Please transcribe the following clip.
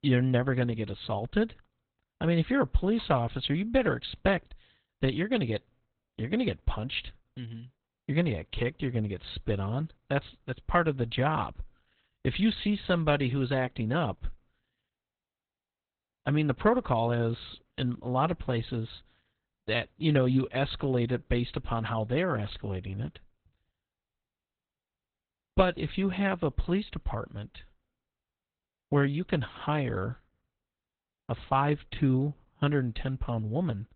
you're never going to get assaulted. I mean, if you're a police officer, you better expect that you're going to get you're going to get punched. Mm-hmm. You're going to get kicked. You're going to get spit on. That's that's part of the job. If you see somebody who is acting up, I mean, the protocol is in a lot of places. That you know you escalate it based upon how they are escalating it. But if you have a police department where you can hire a five-two hundred and ten pound woman